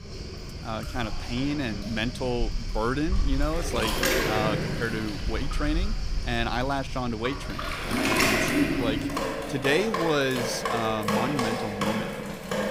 uh, kind of pain and mental burden you know it's like uh, compared to weight training and i latched on to weight training and, and like today was a monumental moment for me